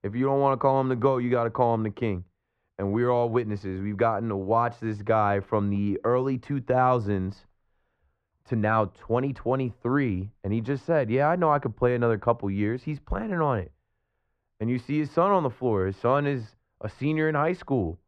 if you don't want to call him the goat you got to call him the king and we're all witnesses we've gotten to watch this guy from the early 2000s to now 2023, and he just said, "Yeah, I know I could play another couple years." He's planning on it, and you see his son on the floor. His son is a senior in high school.